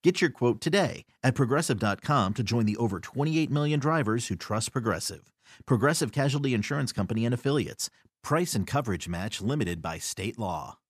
Get your quote today at progressive.com to join the over 28 million drivers who trust Progressive. Progressive Casualty Insurance Company and Affiliates. Price and coverage match limited by state law.